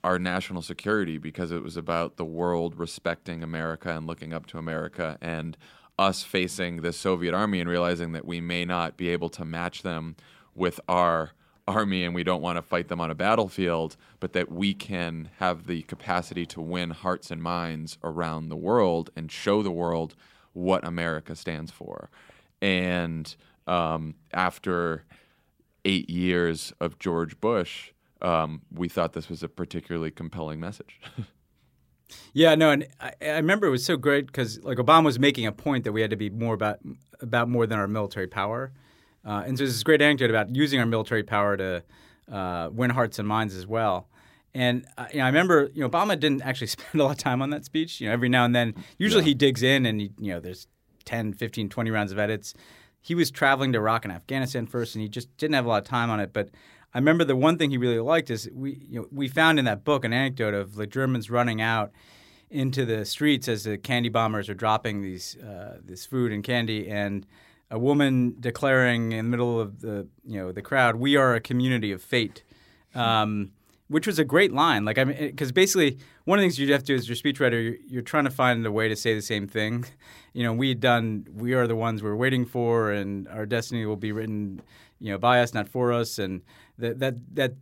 our national security because it was about the world respecting America and looking up to America and us facing the Soviet army and realizing that we may not be able to match them with our. Army, and we don't want to fight them on a battlefield, but that we can have the capacity to win hearts and minds around the world and show the world what America stands for. And um, after eight years of George Bush, um, we thought this was a particularly compelling message. yeah, no, and I, I remember it was so great because like Obama was making a point that we had to be more about about more than our military power. Uh, and so there's this great anecdote about using our military power to uh, win hearts and minds as well. And uh, you know, I remember, you know, Obama didn't actually spend a lot of time on that speech. You know, every now and then, usually yeah. he digs in and, he, you know, there's 10, 15, 20 rounds of edits. He was traveling to Iraq and Afghanistan first, and he just didn't have a lot of time on it. But I remember the one thing he really liked is we you know, we found in that book an anecdote of the like, Germans running out into the streets as the candy bombers are dropping these uh, this food and candy and... A woman declaring in the middle of the you know the crowd, "We are a community of fate," um, which was a great line. Like, I because mean, basically one of the things you have to do as your speechwriter, you're, you're trying to find a way to say the same thing. You know, we done. We are the ones we're waiting for, and our destiny will be written, you know, by us, not for us. And that that,